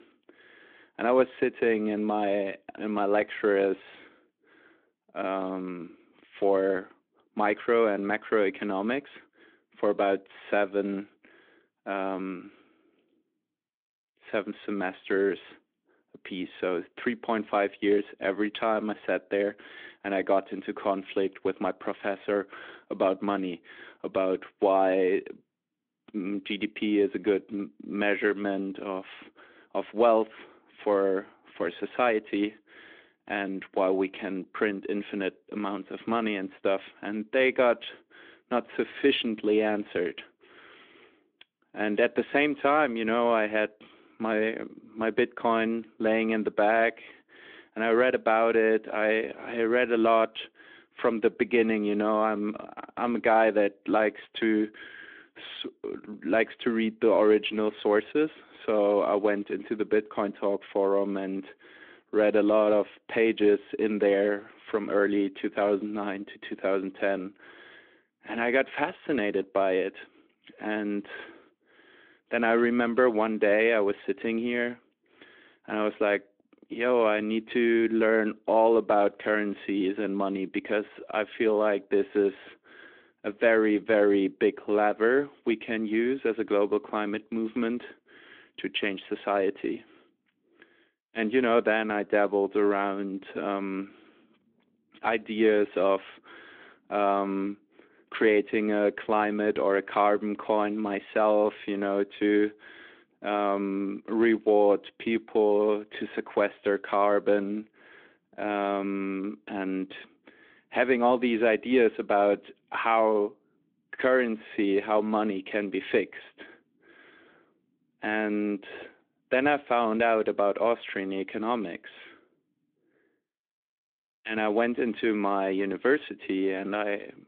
And I was sitting in my in my lectures um, for micro and macroeconomics for about seven um, seven semesters apiece, so three point five years every time I sat there and I got into conflict with my professor about money about why GDP is a good measurement of of wealth. For for society, and why we can print infinite amounts of money and stuff, and they got not sufficiently answered. And at the same time, you know, I had my my Bitcoin laying in the bag, and I read about it. I I read a lot from the beginning. You know, I'm I'm a guy that likes to. So, likes to read the original sources. So I went into the Bitcoin Talk Forum and read a lot of pages in there from early 2009 to 2010. And I got fascinated by it. And then I remember one day I was sitting here and I was like, yo, I need to learn all about currencies and money because I feel like this is. A very, very big lever we can use as a global climate movement to change society, and you know then I dabbled around um, ideas of um, creating a climate or a carbon coin myself you know to um, reward people to sequester carbon um, and having all these ideas about how currency how money can be fixed and then i found out about austrian economics and i went into my university and i